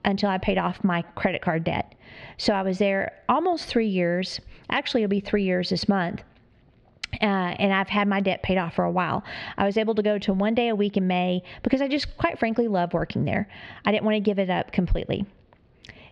until I paid off my credit card debt. So I was there almost three years. Actually, it'll be three years this month. Uh, and I've had my debt paid off for a while. I was able to go to one day a week in May because I just, quite frankly, love working there. I didn't want to give it up completely.